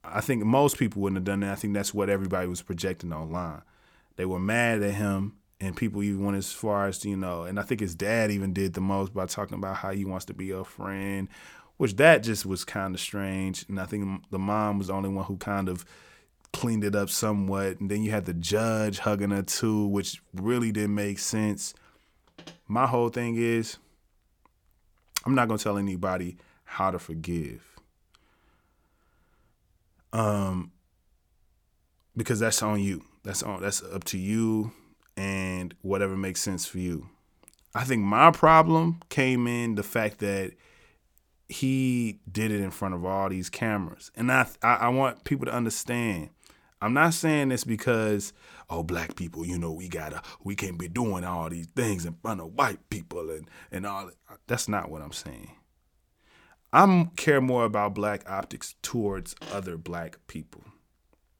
I think most people wouldn't have done that. I think that's what everybody was projecting online. They were mad at him and people even went as far as you know, and I think his dad even did the most by talking about how he wants to be a friend, which that just was kind of strange. and I think the mom was the only one who kind of cleaned it up somewhat and then you had the judge hugging her too, which really didn't make sense. My whole thing is I'm not gonna tell anybody how to forgive. Um, because that's on you, that's all, that's up to you and whatever makes sense for you. I think my problem came in the fact that he did it in front of all these cameras. And I, I, I want people to understand, I'm not saying this because, Oh, black people, you know, we gotta, we can't be doing all these things in front of white people and, and all That's not what I'm saying. I care more about black optics towards other black people.